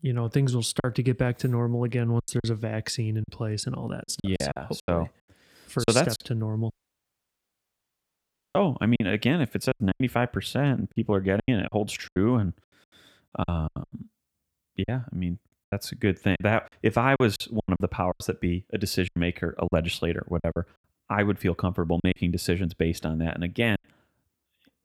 you know things will start to get back to normal again once there's a vaccine in place and all that stuff yeah so First so that's step to normalcy, I mean, again, if it says ninety five percent and people are getting it, it holds true, and um yeah, I mean, that's a good thing. That if I was one of the powers that be, a decision maker, a legislator, whatever, I would feel comfortable making decisions based on that. And again,